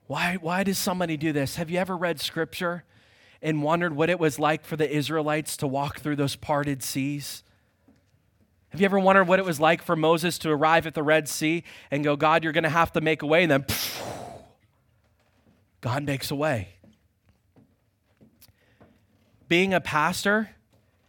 Why, why does somebody do this? Have you ever read scripture and wondered what it was like for the Israelites to walk through those parted seas? Have you ever wondered what it was like for Moses to arrive at the Red Sea and go, God, you're going to have to make a way? And then phew, God makes a way. Being a pastor